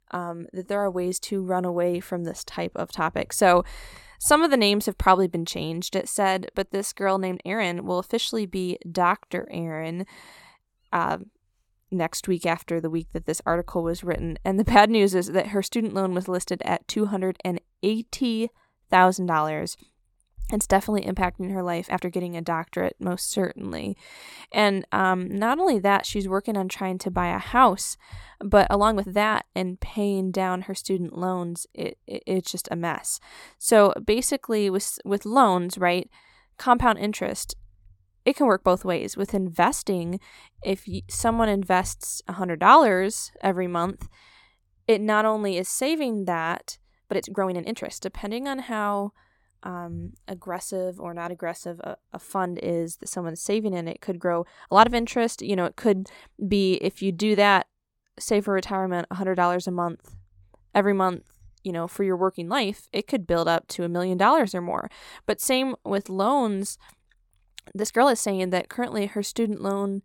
um, that there are ways to run away from this type of topic so some of the names have probably been changed it said but this girl named aaron will officially be dr aaron uh, Next week, after the week that this article was written. And the bad news is that her student loan was listed at $280,000. It's definitely impacting her life after getting a doctorate, most certainly. And um, not only that, she's working on trying to buy a house, but along with that and paying down her student loans, it, it, it's just a mess. So basically, with, with loans, right, compound interest it can work both ways with investing if you, someone invests $100 every month it not only is saving that but it's growing in interest depending on how um, aggressive or not aggressive a, a fund is that someone's saving in it could grow a lot of interest you know it could be if you do that save for retirement $100 a month every month you know for your working life it could build up to a million dollars or more but same with loans this girl is saying that currently her student loan